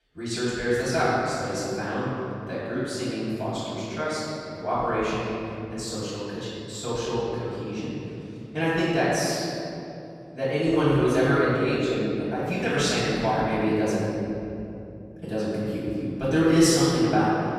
research bears this out studies have found that group singing fosters trust cooperation and social co- social cohesion and i think that's that anyone who has ever engaged in if you've never sang in a choir maybe it doesn't it doesn't compete with you, but there is something about